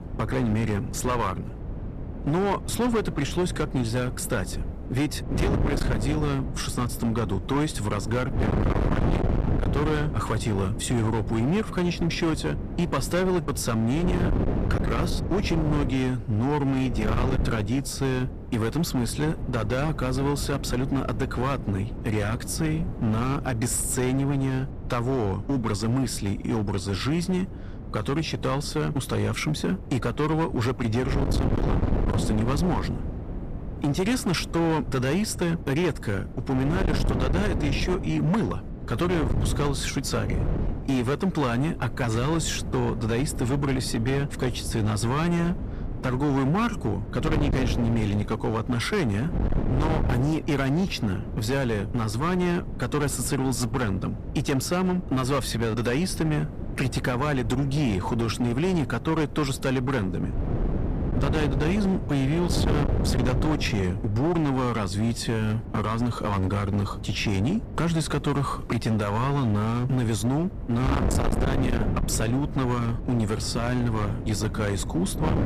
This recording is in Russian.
по крайней мере, словарно. Но слово это пришлось как нельзя кстати. Ведь дело происходило в 16 году, то есть в разгар Первой мировой войны, которая охватила всю Европу и мир в конечном счете и поставила под сомнение как раз очень многие нормы, идеалы, традиции, и в этом смысле дада оказывался абсолютно адекватной реакцией на обесценивание того образа мыслей и образа жизни, который считался устоявшимся и которого уже придерживаться было просто невозможно. Интересно, что дадаисты редко упоминали, что дада это еще и мыло, которое выпускалось в Швейцарии. И в этом плане оказалось, что дадаисты выбрали себе в качестве названия... Торговую марку, к которой они, конечно, не имели никакого отношения, но они иронично взяли название, которое ассоциировалось с брендом. И тем самым, назвав себя дадаистами, критиковали другие художественные явления, которые тоже стали брендами. Дада и дадаизм появился в средоточии бурного развития разных авангардных течений, каждый из которых претендовал на новизну, на создание абсолютного универсального языка искусства,